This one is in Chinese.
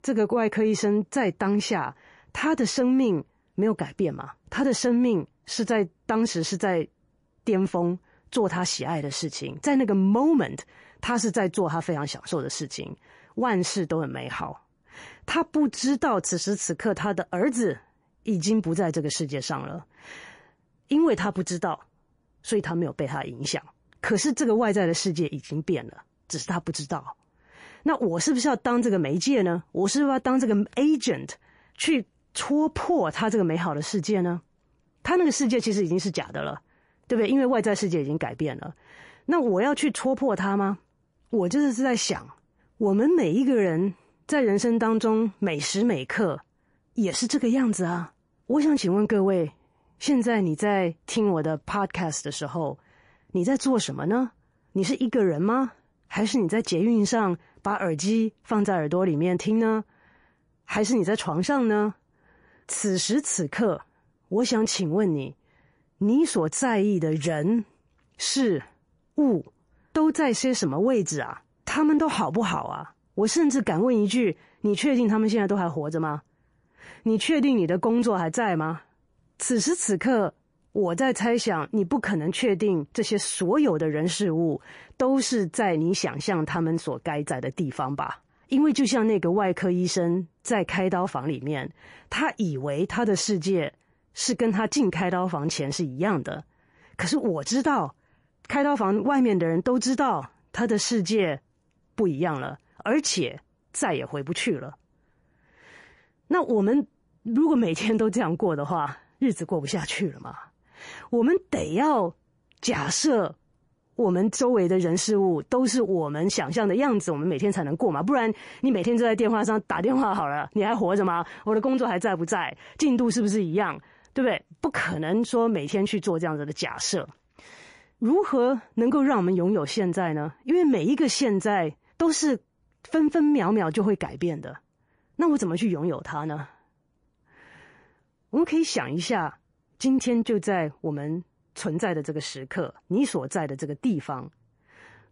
这个外科医生在当下他的生命没有改变嘛，他的生命。是在当时是在巅峰做他喜爱的事情，在那个 moment，他是在做他非常享受的事情，万事都很美好。他不知道此时此刻他的儿子已经不在这个世界上了，因为他不知道，所以他没有被他影响。可是这个外在的世界已经变了，只是他不知道。那我是不是要当这个媒介呢？我是不是要当这个 agent 去戳破他这个美好的世界呢？他那个世界其实已经是假的了，对不对？因为外在世界已经改变了。那我要去戳破他吗？我就是是在想，我们每一个人在人生当中每时每刻也是这个样子啊。我想请问各位，现在你在听我的 podcast 的时候，你在做什么呢？你是一个人吗？还是你在捷运上把耳机放在耳朵里面听呢？还是你在床上呢？此时此刻。我想请问你，你所在意的人、事、物都在些什么位置啊？他们都好不好啊？我甚至敢问一句：你确定他们现在都还活着吗？你确定你的工作还在吗？此时此刻，我在猜想，你不可能确定这些所有的人事物都是在你想象他们所该在的地方吧？因为就像那个外科医生在开刀房里面，他以为他的世界。是跟他进开刀房前是一样的，可是我知道，开刀房外面的人都知道他的世界不一样了，而且再也回不去了。那我们如果每天都这样过的话，日子过不下去了嘛？我们得要假设我们周围的人事物都是我们想象的样子，我们每天才能过嘛？不然你每天都在电话上打电话好了，你还活着吗？我的工作还在不在？进度是不是一样？对不对？不可能说每天去做这样子的假设。如何能够让我们拥有现在呢？因为每一个现在都是分分秒秒就会改变的。那我怎么去拥有它呢？我们可以想一下，今天就在我们存在的这个时刻，你所在的这个地方